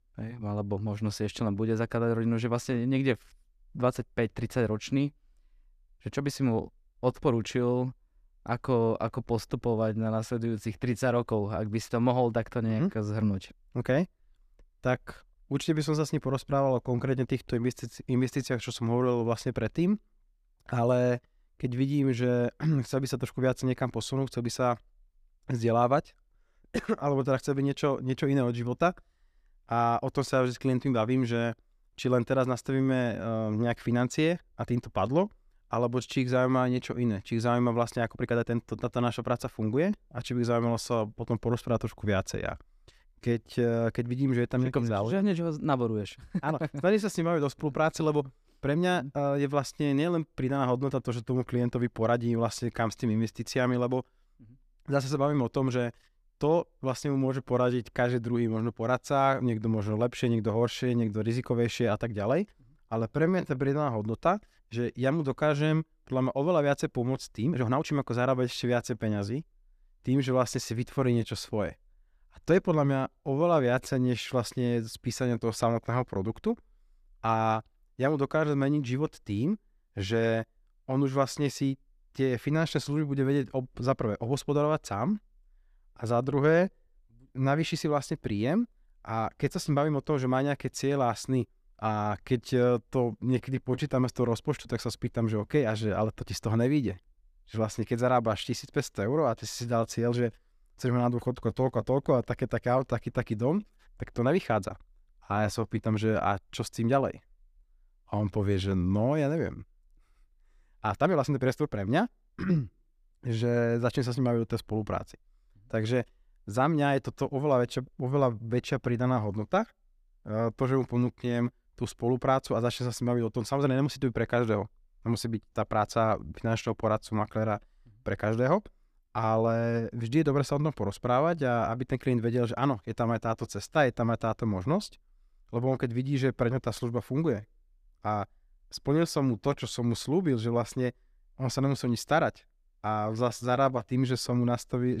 alebo možno si ešte len bude zakladať rodinu, že vlastne niekde 25-30 ročný, že čo by si mu odporučil ako, ako postupovať na nasledujúcich 30 rokov, ak by si to mohol takto nejak zhrnúť. OK. Tak určite by som sa s ním porozprával o konkrétne týchto investíci- investíciách, čo som hovoril vlastne predtým, ale keď vidím, že chcel by sa trošku viac niekam posunúť, chcel by sa vzdelávať, alebo teda chcel by niečo, niečo iného od života, a o tom sa aj, že s klientmi bavím, že či len teraz nastavíme nejaké nejak financie a týmto padlo, alebo či ich zaujíma niečo iné. Či ich zaujíma vlastne, ako príklad aj tento, tá, tá, naša práca funguje a či by zaujímalo sa potom porozprávať trošku viacej. Keď, keď vidím, že je tam nejaký záujem. Že hneď ho naboruješ. Áno, sa s nimi do spolupráce, lebo pre mňa je vlastne nielen pridaná hodnota to, že tomu klientovi poradím vlastne kam s tými investíciami, lebo zase sa bavím o tom, že to vlastne mu môže poradiť každý druhý možno poradca, niekto možno lepšie, niekto horšie, niekto rizikovejšie a tak ďalej. Ale pre mňa je tá pridaná hodnota, že ja mu dokážem, podľa mňa oveľa viacej pomôcť tým, že ho naučím, ako zarábať ešte viacej peňazí, tým, že vlastne si vytvorí niečo svoje. A to je podľa mňa oveľa viacej, než vlastne spísanie toho samotného produktu. A ja mu dokážem zmeniť život tým, že on už vlastne si tie finančné služby bude vedieť za prvé sám. A za druhé, navýši si vlastne príjem a keď sa s ním bavím o toho, že má nejaké cieľá a sny a keď to niekedy počítame z toho rozpočtu, tak sa spýtam, že OK, a že, ale to ti z toho nevíde. Že vlastne keď zarábaš 1500 eur a ty si dal cieľ, že chceš ma na dôchodko toľko a toľko, toľko a také, také auto, taký, taký, taký dom, tak to nevychádza. A ja sa ho pýtam, že a čo s tým ďalej? A on povie, že no, ja neviem. A tam je vlastne ten priestor pre mňa, že začnem sa s ním baviť o tej spolupráci. Takže za mňa je toto oveľa väčšia, oveľa väčšia pridaná hodnota, to, že mu ponúknem tú spoluprácu a začnem sa s ním baviť o tom. Samozrejme, nemusí to byť pre každého. Nemusí byť tá práca finančného poradcu, maklera pre každého, ale vždy je dobre sa o tom porozprávať a aby ten klient vedel, že áno, je tam aj táto cesta, je tam aj táto možnosť, lebo on keď vidí, že pre ňa tá služba funguje a splnil som mu to, čo som mu slúbil, že vlastne on sa nemusel nič starať, a zase zarába tým, že som nastavi,